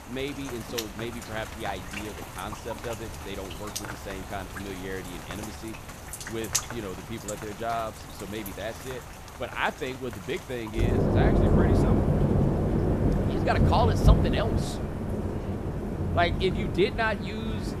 maybe. And so, maybe perhaps the idea, the concept of it, they don't work with the same kind of familiarity and intimacy with you know the people at their jobs so maybe that's it but i think what the big thing is is actually pretty simple he's got to call it something else like if you did not use